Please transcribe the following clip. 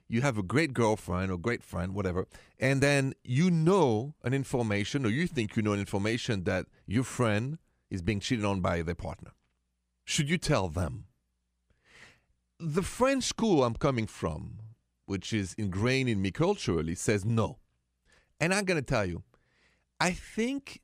You have a great girlfriend or great friend, whatever, and then you know an information, or you think you know an information that your friend is being cheated on by their partner. Should you tell them? The French school I'm coming from, which is ingrained in me culturally, says no. And I'm going to tell you, I think